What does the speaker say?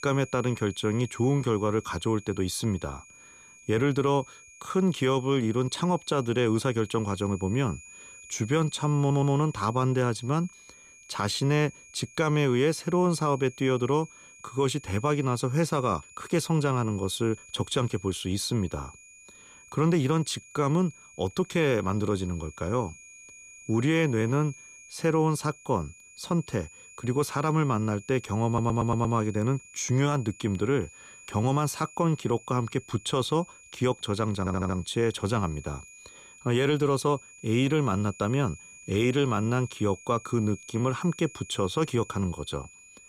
따른 결정이 좋은 결과를 가져올 때도 있습니다. 예를 들어 큰 기업을 이룬 창업자들의 의사결정 과정을 보면 주변 참모는 다 반대하지만 자신의 직감에 의해 새로운 사업에 뛰어들어 그것이 대박이 나서 회사가 크게 성장하는 것을 적지 않게 볼수 있습니다. 그런데 이런 직감은 어떻게 만들어지는 걸까요? 우리의 뇌는 새로운 사건, 선택, 그리고 사람을 만날 때 경험하게 되는 중요한 느낌들을 경험한 사건 기록과 함께 붙여서 기억 저장장치에 저장합니다. 예를 들어서 A를 만났다면 A를 만난 기억과 그 느낌을 함께 붙여서 기억하는 거죠.